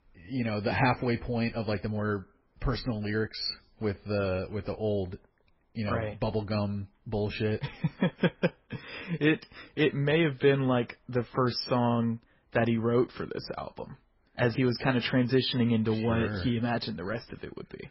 you know the halfway point of like the more personal lyrics with the with the old you know right. bubblegum bullshit it it may have been like the first song that he wrote for this album as he was kind of transitioning into sure. what he imagined the rest of it would be